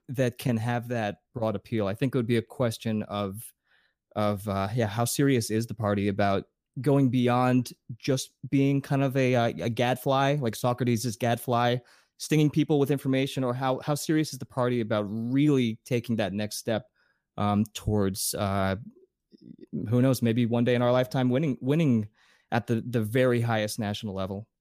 that can have that broad appeal I think it would be a question of of uh, yeah how serious is the party about going beyond just being kind of a, a gadfly like Socrates is gadfly stinging people with information or how how serious is the party about really taking that next step? um towards uh, who knows maybe one day in our lifetime winning winning at the, the very highest national level,